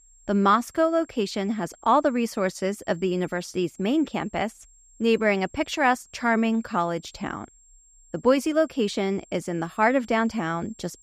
The Moscow location has all the resources of the university's main campus, neighboring a picturesque, charming college town. The Boise location is in the heart of downtown, just